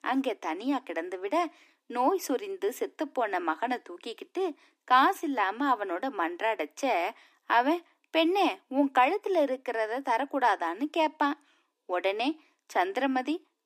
அங்க தனியா விட நோய் சுரிந்து செத்துப்போன மகனை தூக்கிக்கிட்டு காசு இல்லாம அவனோட மன்ற அடைச்ச அவன் பெண்ணே உன் கழுத்துல இருக்கிறத தரக்கூடாதான்னு கேட்பான் உடனே சந்திரமதி